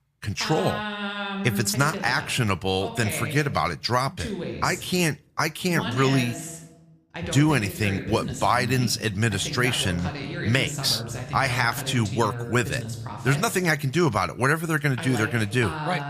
control if it's not actionable then forget about it drop it i can't i can't really do anything what biden's administration makes i have to work with it there's nothing i can do about it whatever they're going to do they're going to do right